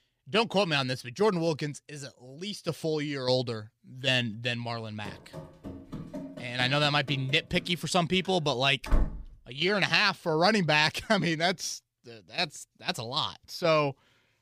Don't quote me on this, but Jordan Wilkins is at least a full year older than than Marlon Mack. And I know that might be nitpicky for some people, but like a year and a half for a running back, I mean, that's that's that's a lot. So